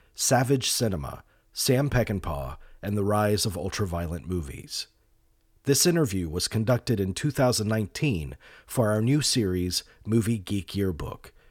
Savage Cinema Sam Peckinpah and the Rise of Ultraviolent Movies. This interview was conducted in 2019 for our new series, Movie Geek Yearbook,